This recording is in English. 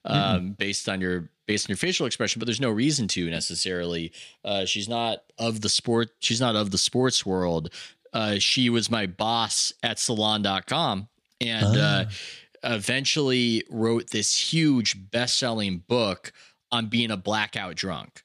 mm-hmm. based on your based on your facial expression, but there's no reason to necessarily. Uh, she's not of the sport. She's not of the sports world. Uh, she was my boss at Salon.com, and. Oh. Uh, eventually wrote this huge best-selling book on being a blackout drunk